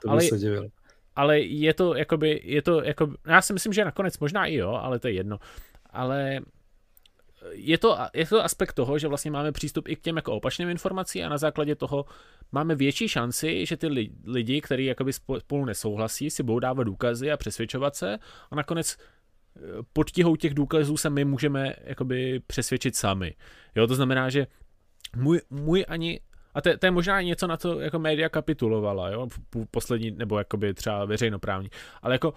ale, se dívěl. Ale je to, jakoby, je to, jako, já si myslím, že nakonec možná i jo, ale to je jedno. Ale... Je to, je to aspekt toho, že vlastně máme přístup i k těm jako opačným informacím a na základě toho máme větší šanci, že ty lidi, kteří spolu nesouhlasí, si budou dávat důkazy a přesvědčovat se a nakonec pod těch důkazů se my můžeme jakoby, přesvědčit sami. Jo, to znamená, že můj, můj ani, a to, to, je možná něco, na to jako média kapitulovala, jo, v poslední, nebo jakoby třeba veřejnoprávní, ale jako,